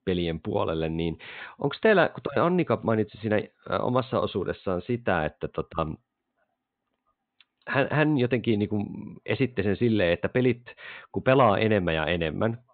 pelien puolelle, niin onko teillä, kun toi Annika mainitsi siinä omassa osuudessaan sitä, että tota, hän jotenkin niin esitti sen silleen, että pelit, kun pelaa enemmän ja enemmän,